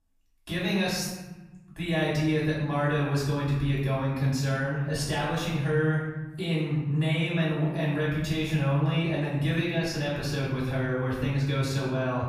giving us the idea that Marta was going to be a going concern, establishing her. In name and and reputation only, and then giving us an episode with her where things go so well,